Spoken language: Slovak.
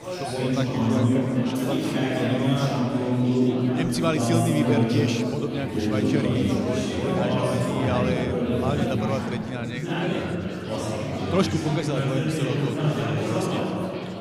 to bolo také, že ako keby im už chýbali sily to dorovnať. Nemci mali silný výber tiež, podobne ako Švajčari, boli, boli nažhavení, ale hlavne tá prvá tretina ne... trošku pokazala dojem z celého toho turnaja, že vlastne